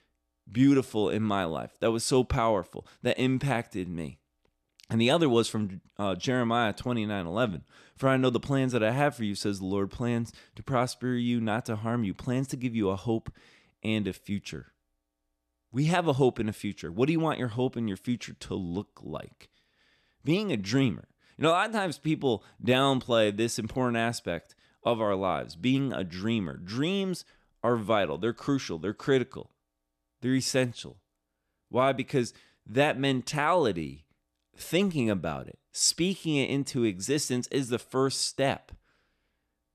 beautiful in my life that was so powerful that impacted me and the other was from uh, Jeremiah 29 11. For I know the plans that I have for you, says the Lord plans to prosper you, not to harm you, plans to give you a hope and a future. We have a hope and a future. What do you want your hope and your future to look like? Being a dreamer. You know, a lot of times people downplay this important aspect of our lives being a dreamer. Dreams are vital, they're crucial, they're critical, they're essential. Why? Because that mentality Thinking about it, speaking it into existence is the first step.